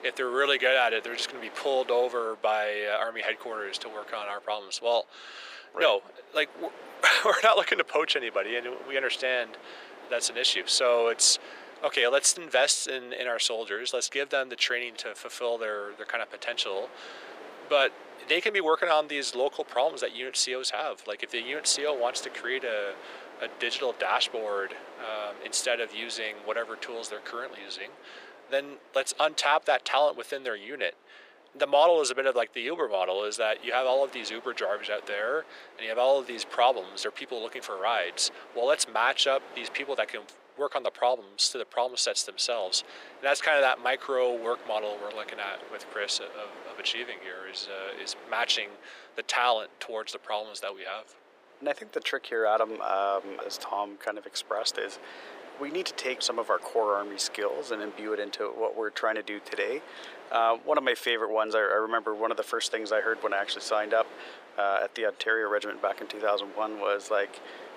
if they're really good at it they're just going to be pulled over by army headquarters to work on our problems well right. no like we're, we're not looking to poach anybody and we understand that's an issue so it's okay let's invest in in our soldiers let's give them the training to fulfill their their kind of potential but they can be working on these local problems that unit COs have. Like if the unit CO wants to create a a digital dashboard um, instead of using whatever tools they're currently using, then let's untap that talent within their unit the model is a bit of like the uber model is that you have all of these uber drivers out there and you have all of these problems or people looking for rides well let's match up these people that can work on the problems to the problem sets themselves and that's kind of that micro work model we're looking at with chris of, of achieving here is uh, is matching the talent towards the problems that we have and i think the trick here adam um, as tom kind of expressed is we need to take some of our core army skills and imbue it into what we're trying to do today. Uh, one of my favorite ones, I remember one of the first things I heard when I actually signed up uh, at the Ontario Regiment back in 2001 was like,